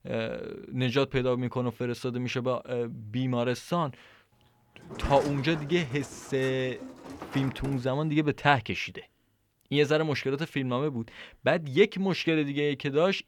نجات پیدا میکنه و فرستاده میشه به بیمارستان تا اونجا دیگه حس فیلم تو اون زمان دیگه به ته کشیده این یه ذره مشکلات فیلمنامه بود بعد یک مشکل دیگه که داشت